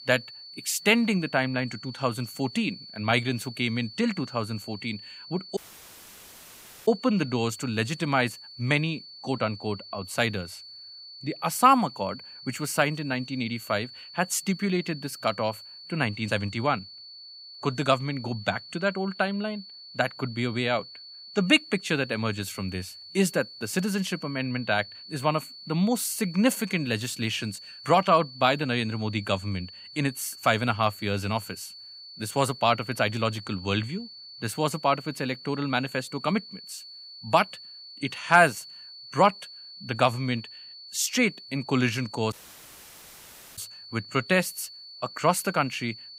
that. Extending the timeline to 2014 and migrants who came in till 2014 would open the doors to legitimize many quote unquote outsiders. The Assam Accord, which was signed in 1985, had stipulated this cut off to 1971. Could the government go back to that old timeline? That could be a way out. The big picture that emerges from this is that the Citizenship Amendment Act is one of the most significant legislations brought out by the Narendra Modi government in its five and a half years in office this was a part of its ideological worldview this was a part of its electoral manifesto commitments but it has brought the government straight in collision course with protests across the country